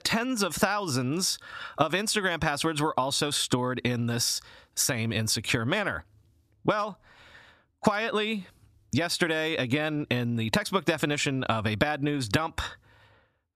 tens of thousands of Instagram passwords were also stored in this same insecure manner. Well, quietly, yesterday, again in the textbook definition of a bad news dump,